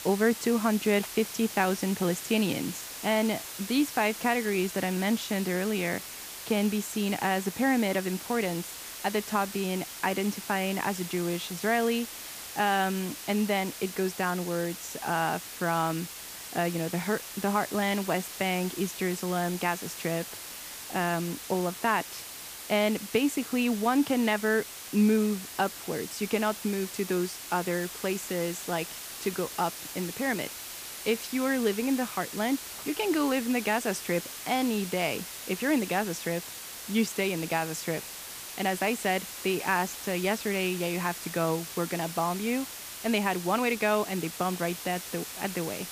over 250,000 Palestinians and these five categories that I mentioned earlier can be seen as a pyramid of importance at the top being identifying as a Jewish Israeli um, and then it goes downwards uh, from uh, you know the Her- the heartland West Bank East Jerusalem Gaza Strip um, all of that and basically one can never, move upwards. You cannot move to those other places like to go up in the pyramid. If you are living in the heartland, you can go live in the Gaza Strip any day. If you're in the Gaza Strip, you stay in the Gaza Strip. And as I said, they asked uh, yesterday, yeah, you have to go, we're going to bomb you, and they had one way to go and they bombed right that the w- at the way.